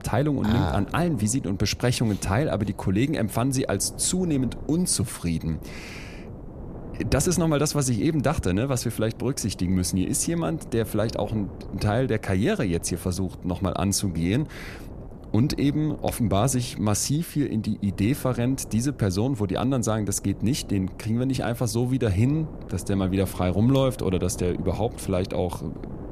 und ah. nimmt an allen Visiten und Besprechungen teil, aber die Kollegen empfanden sie als zunehmend unzufrieden. Das ist nochmal das, was ich eben dachte, ne? was wir vielleicht berücksichtigen müssen. Hier ist jemand, der vielleicht auch einen Teil der Karriere jetzt hier versucht, nochmal anzugehen und eben offenbar sich massiv hier in die Idee verrennt, diese Person, wo die anderen sagen, das geht nicht, den kriegen wir nicht einfach so wieder hin, dass der mal wieder frei rumläuft oder dass der überhaupt vielleicht auch